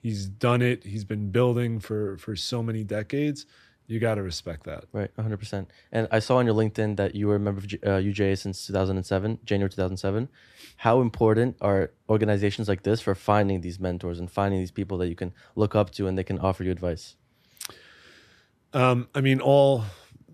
he's done it he's been building for for so many decades you got to respect that right 100% and I saw on your LinkedIn that you were a member of UJA uh, since 2007 January 2007 how important are organizations like this for finding these mentors and finding these people that you can look up to and they can offer you advice um, I mean all,